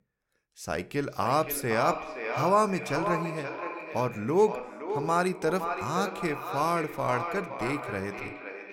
cycle आपसे आप हवा में चल रही है और लोग हमारी तरफ आंखें फाड़ फाड़ कर देख रहे थे